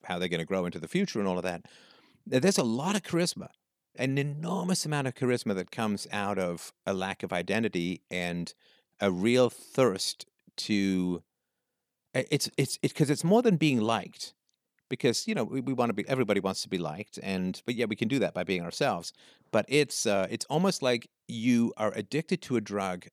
how they're going to grow into the future and all of that now, there's a lot of charisma an enormous amount of charisma that comes out of a lack of identity and a real thirst to it's it's because it, it's more than being liked because you know we, we want to be everybody wants to be liked and but yeah we can do that by being ourselves but it's uh, it's almost like you are addicted to a drug